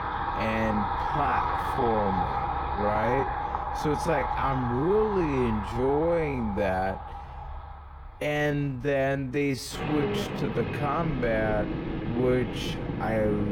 and platforming right so it's like I'm really enjoying that and then they switch to the combat which I